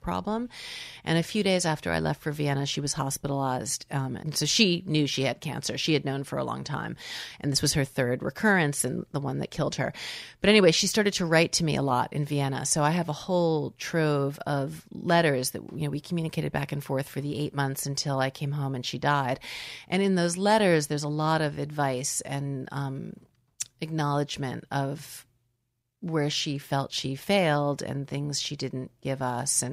problem, and a few days after I left for Vienna, she was hospitalized um, and so she knew she had cancer. she had known for a long time, and this was her third recurrence, and the one that killed her. but anyway, she started to write to me a lot in Vienna, so I have a whole trove of letters that you know we communicated back and forth for the eight months until I came home and she died and in those letters there's a lot of advice and um, acknowledgement of where she felt she failed and things she didn't give us.